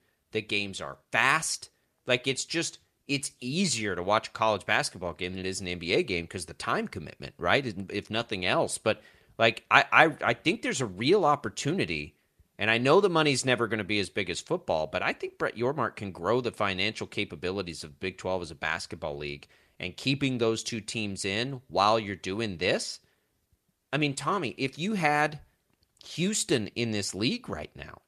The games are fast. Like it's just it's easier to watch a college basketball game than it is an NBA game because the time commitment, right? If nothing else. But like I, I I think there's a real opportunity. And I know the money's never going to be as big as football, but I think Brett Yormark can grow the financial capabilities of Big Twelve as a basketball league. And keeping those two teams in while you're doing this. I mean, Tommy, if you had Houston in this league right now